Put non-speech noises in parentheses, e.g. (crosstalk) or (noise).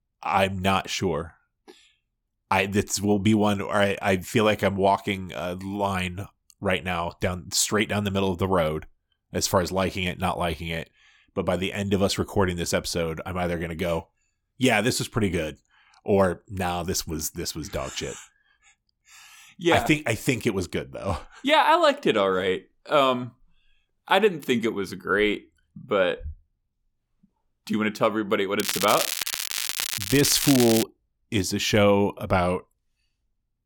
I'm not sure. I this will be one. where I, I feel like I'm walking a line right now down straight down the middle of the road as far as liking it, not liking it. But by the end of us recording this episode, I'm either gonna go, yeah, this was pretty good, or now nah, this was this was dog shit. (laughs) Yeah, I think I think it was good though. Yeah, I liked it all right. Um, I didn't think it was great, but do you want to tell everybody what it's about? This fool is a show about